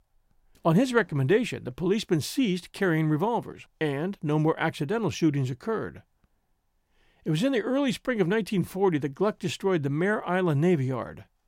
On his recommendation, the policemen ceased carrying revolvers, and no more accidental shootings occurred. It was in the early spring of 1940 that Gluck destroyed the Mare Island Navy Yard.